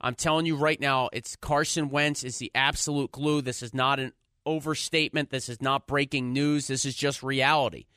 I'm telling you right now, it's Carson Wentz is the absolute glue. This is not an overstatement. This is not breaking news. This is just reality.